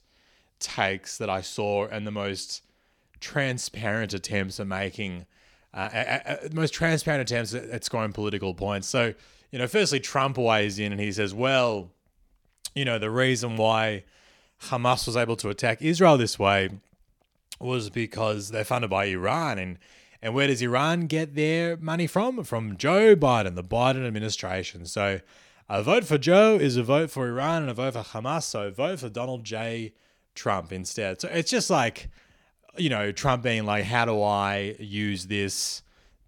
takes that I saw, and the most transparent attempts at making, uh, a, a, the most transparent attempts at scoring political points. So, you know, firstly, Trump weighs in and he says, "Well, you know, the reason why Hamas was able to attack Israel this way was because they're funded by Iran and." And where does Iran get their money from? From Joe Biden, the Biden administration. So a vote for Joe is a vote for Iran and a vote for Hamas. So vote for Donald J. Trump instead. So it's just like, you know, Trump being like, how do I use this